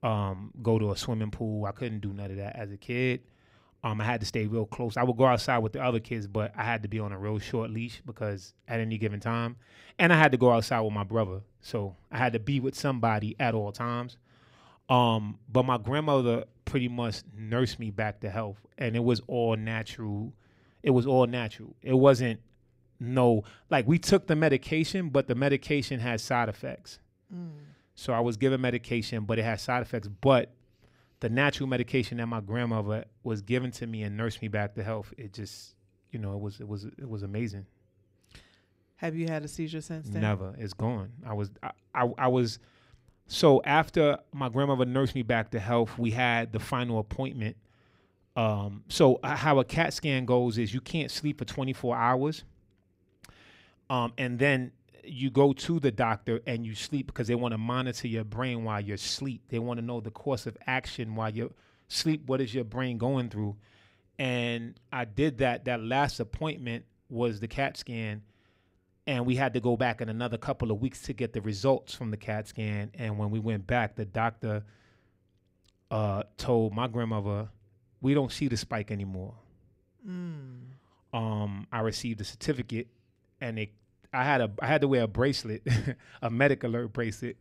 um go to a swimming pool. I couldn't do none of that as a kid. Um I had to stay real close. I would go outside with the other kids, but I had to be on a real short leash because at any given time and I had to go outside with my brother. So, I had to be with somebody at all times. Um but my grandmother pretty much nursed me back to health and it was all natural. It was all natural. It wasn't no, like we took the medication, but the medication has side effects. Mm. So I was given medication, but it has side effects. But the natural medication that my grandmother was given to me and nursed me back to health—it just, you know, it was, it was, it was amazing. Have you had a seizure since then? Never. It's gone. I was, I, I, I was. So after my grandmother nursed me back to health, we had the final appointment. Um So how a CAT scan goes is you can't sleep for twenty four hours. Um, and then you go to the doctor and you sleep because they want to monitor your brain while you're asleep. They want to know the course of action while you're asleep. What is your brain going through? And I did that. That last appointment was the CAT scan. And we had to go back in another couple of weeks to get the results from the CAT scan. And when we went back, the doctor uh, told my grandmother, We don't see the spike anymore. Mm. Um, I received a certificate and it, I had a I had to wear a bracelet, a medic alert bracelet